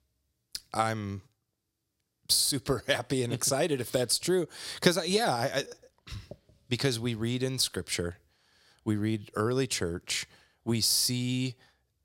I'm super happy and excited if that's true. Because yeah, I. I because we read in scripture we read early church we see